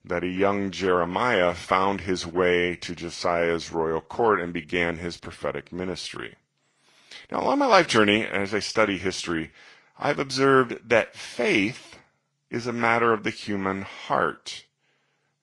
that a young Jeremiah found his way to Josiah's royal court and began his prophetic ministry. Now, along my life journey, as I study history, I've observed that faith is a matter of the human heart